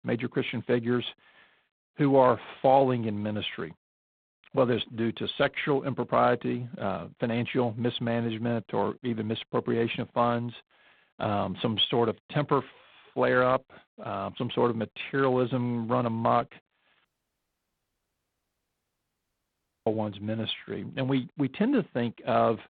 major Christian figures. Who are falling in ministry, whether it's due to sexual impropriety, uh, financial mismanagement, or even misappropriation of funds, um, some sort of temper flare up, uh, some sort of materialism run amok, uh, derail one's ministry. And we, we tend to think of